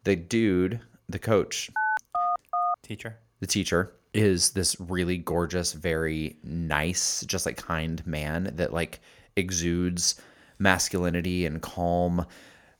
the dude the coach teacher the teacher is this really gorgeous very nice just like kind man that like exudes masculinity and calm